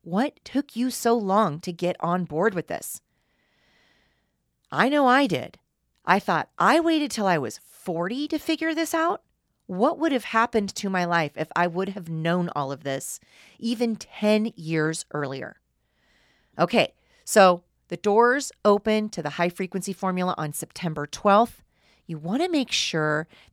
what took you so long to get on board with this. I know I did. I thought I waited till I was 40 to figure this out. What would have happened to my life if I would have known all of this even 10 years earlier? Okay, so the doors open to the high frequency formula on September 12th. You want to make sure